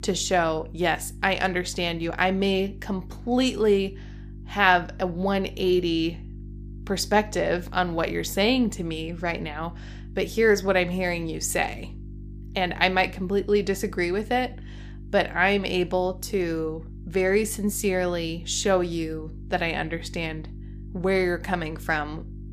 to show, yes, I understand you. I may completely have a 180 perspective on what you're saying to me right now. But here's what I'm hearing you say. And I might completely disagree with it, but I'm able to very sincerely show you that I understand where you're coming from,